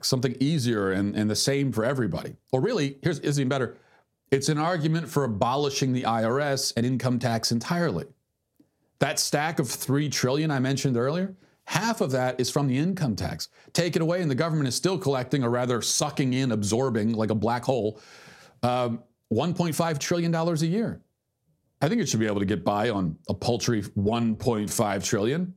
something easier and, and the same for everybody or really here's this is even better it's an argument for abolishing the irs and income tax entirely that stack of 3 trillion i mentioned earlier half of that is from the income tax take it away and the government is still collecting or rather sucking in absorbing like a black hole uh, 1.5 trillion dollars a year i think it should be able to get by on a paltry 1.5 trillion